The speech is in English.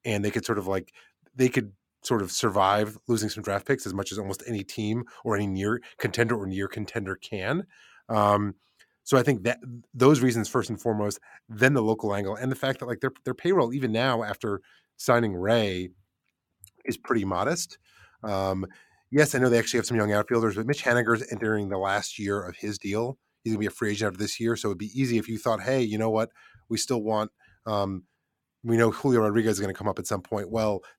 and they could sort of like they could Sort of survive losing some draft picks as much as almost any team or any near contender or near contender can. Um, so I think that those reasons first and foremost, then the local angle and the fact that like their their payroll even now after signing Ray is pretty modest. Um, yes, I know they actually have some young outfielders, but Mitch Haniger entering the last year of his deal. He's gonna be a free agent after this year, so it'd be easy if you thought, hey, you know what, we still want. Um, we know Julio Rodriguez is going to come up at some point. Well,